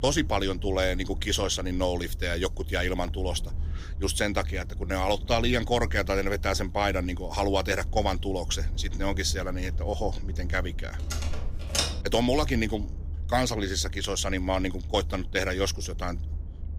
tosi paljon tulee niin kuin kisoissa niin no ja ilman tulosta. Just sen takia, että kun ne aloittaa liian korkealta, ja ne vetää sen paidan, niin kuin haluaa tehdä kovan tuloksen. niin Sitten ne onkin siellä niin, että oho, miten kävikään. On mullakin niin kuin kansallisissa kisoissa, niin mä oon, niin kuin koittanut tehdä joskus jotain